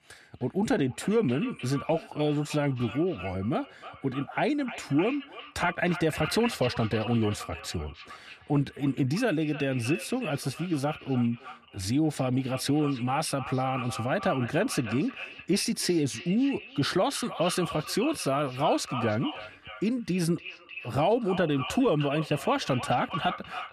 Und unter den Türmen sind auch sozusagen Büroräume und in einem Turm. Tagt eigentlich der Fraktionsvorstand der Unionsfraktion. Und in, in dieser legendären Sitzung, als es, wie gesagt, um Seofa, Migration, Masterplan und so weiter und Grenze ging, ist die CSU geschlossen aus dem Fraktionssaal rausgegangen in diesen Raum unter dem Turm, wo eigentlich der Vorstand tagt und hat